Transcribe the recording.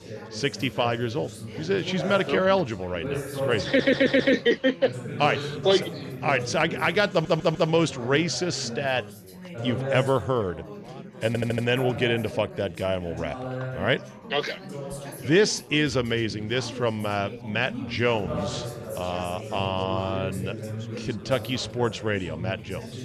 sixty-five years old. She's, a, she's Medicare Oops. eligible right now. It's crazy. all right, well, so, all right. So I, I got the most racist stat you've ever heard, and then we'll get into fuck that guy and we'll wrap it. All right. Okay. This is amazing. This from uh, Matt Jones uh, on Kentucky Sports Radio. Matt Jones.